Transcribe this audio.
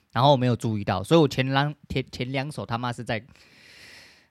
然后我没有注意到，所以我前两前前两手他妈是在